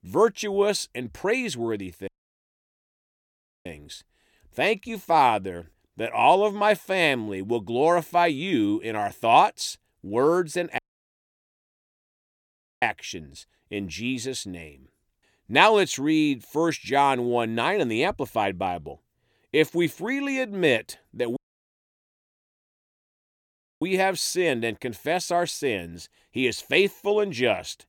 virtuous and praiseworthy things. Thank you, Father, that all of my family will glorify you in our thoughts, words, and actions. In Jesus' name. Now let's read 1 John 1 9 in the Amplified Bible. If we freely admit that we have sinned and confess our sins, He is faithful and just,